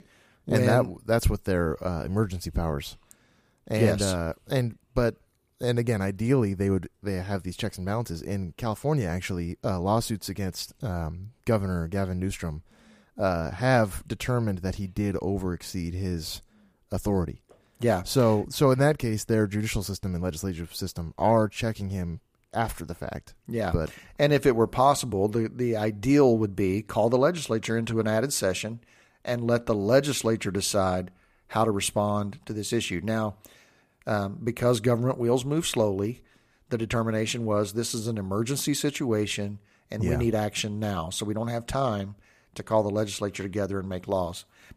when, and that—that's what their uh, emergency powers. And, yes, uh, and but and again, ideally, they would they have these checks and balances. In California, actually, uh, lawsuits against um, Governor Gavin Newsom uh, have determined that he did overexceed his authority. Yeah. So so in that case their judicial system and legislative system are checking him after the fact. Yeah. But- and if it were possible, the the ideal would be call the legislature into an added session and let the legislature decide how to respond to this issue. Now, um, because government wheels move slowly, the determination was this is an emergency situation and yeah. we need action now. So we don't have time to call the legislature together and make laws.